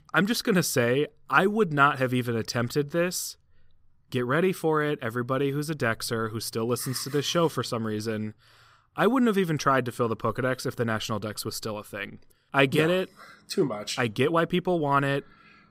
I'm just going to say, I would not have even attempted this. Get ready for it, everybody who's a Dexer who still listens to this show for some reason. I wouldn't have even tried to fill the Pokedex if the National Dex was still a thing. I get no, it. Too much. I get why people want it,